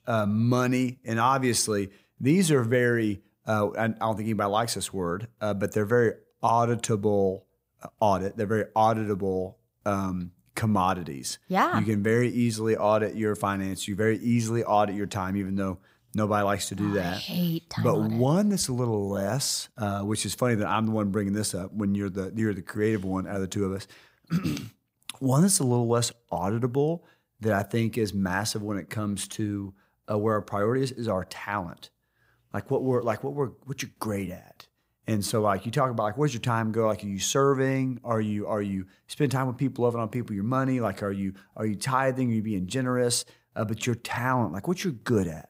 uh, money, and obviously these are very. Uh, I don't think anybody likes this word, uh, but they're very auditable audit they're very auditable um, commodities yeah you can very easily audit your finance you very easily audit your time even though nobody likes to do I that hate time but audit. one that's a little less uh, which is funny that i'm the one bringing this up when you're the you're the creative one out of the two of us one that's a little less auditable that i think is massive when it comes to uh, where our priorities is is our talent like what we're like what we're what you're great at and so like you talk about like where's your time go? like are you serving are you are you spending time with people loving on people your money like are you are you tithing are you being generous uh, but your talent like what you're good